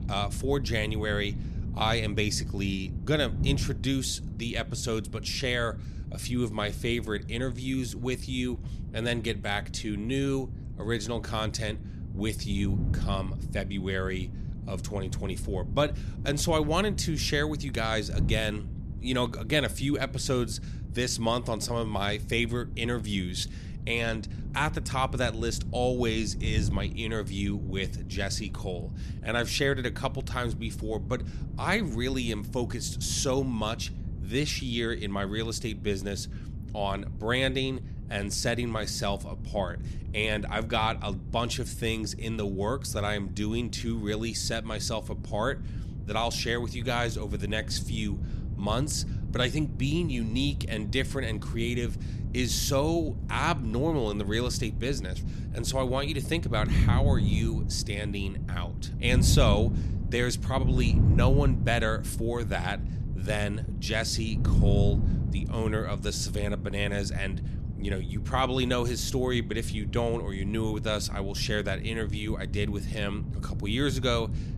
uh, for January, I am basically going to introduce the episodes, but share a few of my favorite interviews with you and then get back to new. Original content with you come February of 2024. But, and so I wanted to share with you guys again, you know, again, a few episodes this month on some of my favorite interviews. And at the top of that list always is my interview with Jesse Cole. And I've shared it a couple times before, but I really am focused so much this year in my real estate business. On branding and setting myself apart. And I've got a bunch of things in the works that I am doing to really set myself apart that I'll share with you guys over the next few months. But I think being unique and different and creative is so abnormal in the real estate business. And so I want you to think about how are you standing out? And so there's probably no one better for that than Jesse Cole, the owner of the Savannah Bananas. And you know, you probably know his story, but if you don't or you are it with us, I will share that interview I did with him a couple years ago